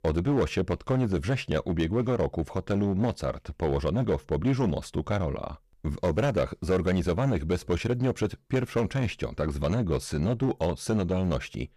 odbyło się pod koniec września ubiegłego roku w hotelu Mozart położonego w pobliżu mostu Karola. W obradach zorganizowanych bezpośrednio przed pierwszą częścią tzw. synodu o synodalności